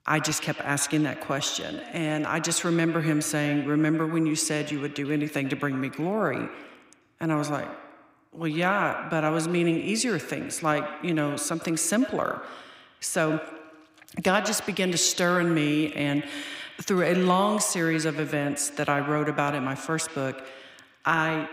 i just kept asking that question and i just remember him saying remember when you said you would do anything to bring me glory and i was like well, yeah, but I was meaning easier things like, you know, something simpler. So God just began to stir in me. And through a long series of events that I wrote about in my first book, I